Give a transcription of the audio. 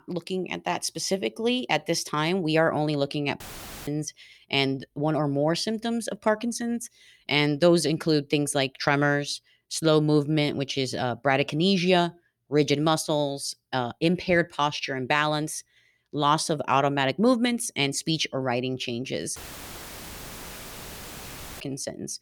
looking at that specifically at this time. We are only looking at Parkinson's and one or more symptoms of Parkinson's. And those include things like tremors, slow movement, which is uh, bradykinesia, rigid muscles, uh, impaired posture and balance loss of automatic movements and speech or writing changes, Parkinson's.